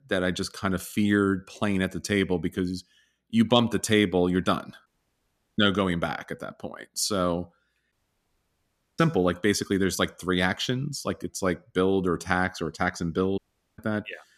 that i just kind of feared playing at the table because you bump the table you're done yeah. no going back at that point so simple like basically there's like three actions like it's like build or tax or tax and build like that yeah.